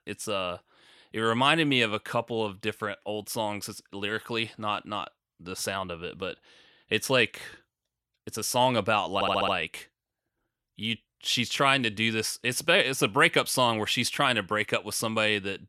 it's uh it reminded me of a couple of different old songs lyrically not not the sound of it but it's like it's a song about like you she's trying to do this it's it's a breakup song where she's trying to break up with somebody that